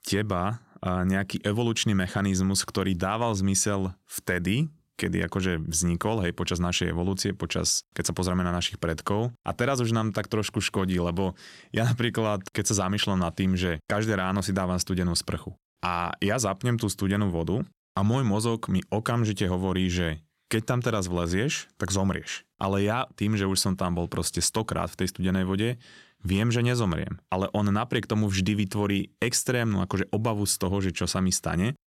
teba nejaký evolučný mechanizmus, ktorý dával zmysel vtedy? kedy akože vznikol, hej, počas našej evolúcie, počas, keď sa pozrieme na našich predkov. A teraz už nám tak trošku škodí, lebo ja napríklad, keď sa zamýšľam nad tým, že každé ráno si dávam studenú sprchu a ja zapnem tú studenú vodu a môj mozog mi okamžite hovorí, že keď tam teraz vlezieš, tak zomrieš. Ale ja tým, že už som tam bol proste stokrát v tej studenej vode, viem, že nezomriem. Ale on napriek tomu vždy vytvorí extrémnu akože, obavu z toho, že čo sa mi stane.